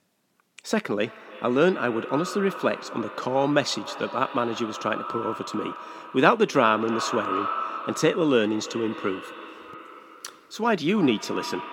Secondly, I learned I would honestly reflect on the core message that that manager was trying to put over to me, without the drama and the swearing, and take the learnings to improve. So why do you need to listen?